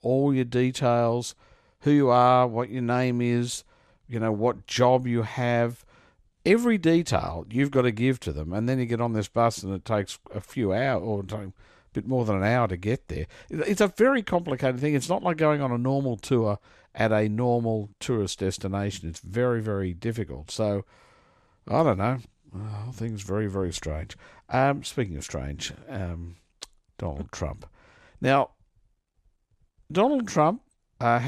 all your details, who you are, what your name is, you know, what job you have every detail you've got to give to them and then you get on this bus and it takes a few hours or a bit more than an hour to get there. it's a very complicated thing. it's not like going on a normal tour at a normal tourist destination. it's very, very difficult. so i don't know. Oh, things very, very strange. Um, speaking of strange, um, donald trump. now, donald trump uh,